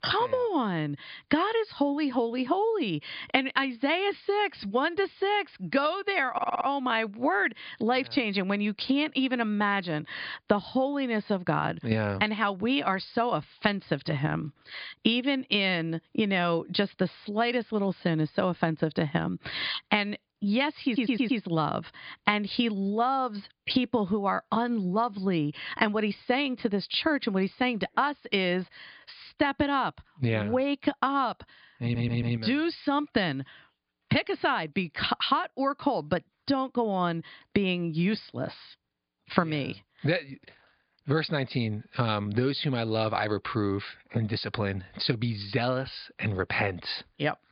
come yeah. on god is holy holy holy and isaiah 6 1 to 6 go there oh my word life changing yeah. when you can't even imagine the holiness of god yeah. and how we are so offensive to him even in you know just the slightest little sin is so offensive to him and yes he's love and he loves people who are unlovely and what he's saying to this church and what he's saying to us is step it up yeah. Wake up, Amen. do something. Pick a side, be hot or cold, but don't go on being useless. For yeah. me, that, verse nineteen: um, those whom I love, I reprove and discipline. So be zealous and repent. Yep,